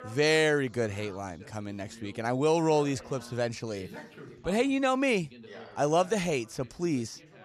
Very good hate line coming next week. And I will roll these clips eventually. But hey, you know me, I love the hate. So please